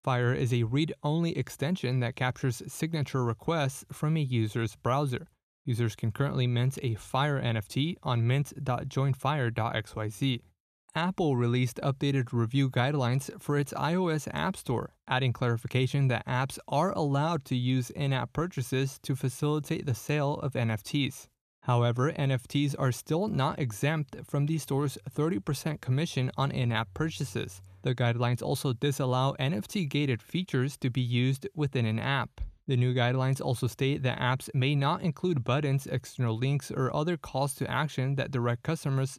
Fire is a read only extension that captures signature requests from a user's browser. Users can currently mint a Fire NFT on mint.joinfire.xyz. Apple released updated review guidelines for its iOS App Store, adding clarification that apps are allowed to use in-app purchases to facilitate the sale of NFTs. However, NFTs are still not exempt from the store's 30% commission on in-app purchases. The guidelines also disallow NFT-gated features to be used within an app. The new guidelines also state that apps may not include buttons, external links, or other calls to action that direct customers